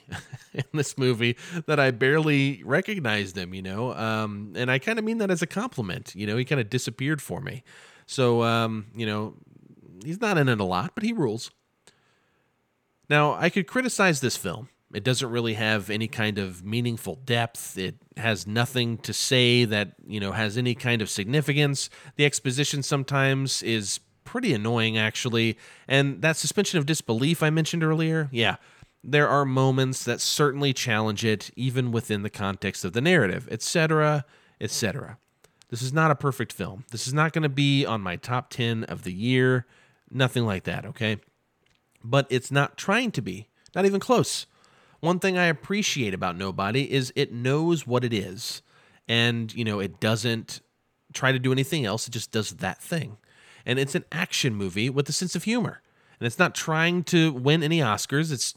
in this movie that I barely recognized him, you know. Um, and I kind of mean that as a compliment. You know, he kind of disappeared for me. So, um, you know, he's not in it a lot, but he rules. Now, I could criticize this film. It doesn't really have any kind of meaningful depth. It has nothing to say that, you know, has any kind of significance. The exposition sometimes is pretty annoying, actually. And that suspension of disbelief I mentioned earlier, yeah. There are moments that certainly challenge it, even within the context of the narrative, etc., etc. This is not a perfect film. This is not gonna be on my top ten of the year, nothing like that, okay? but it's not trying to be not even close. One thing I appreciate about Nobody is it knows what it is and you know it doesn't try to do anything else it just does that thing. And it's an action movie with a sense of humor. And it's not trying to win any Oscars, it's